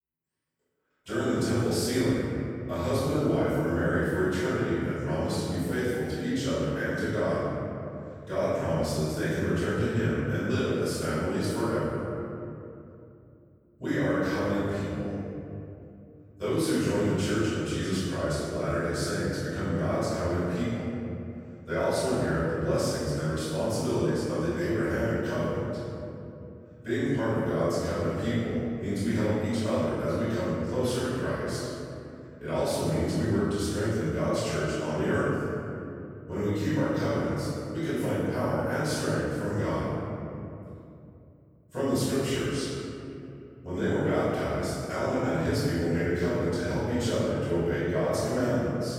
During the temple sealing, a husband and wife are married for eternity and promise to be faithful to each other and to God. God promises they can return to Him and live as families forever. We are a covenant people. Those who join the Church of Jesus Christ of Latter day Saints become God's covenant people. They also inherit the blessings and responsibilities of the Abrahamic covenant. Being part of God's covenant people means we help each other as we come closer to Christ. It also means we work to strengthen God's church on the earth. When we keep our covenants, we can find power and strength from God. From the scriptures, when they were baptized, Alma and his people made a covenant to help each other to obey God's commandments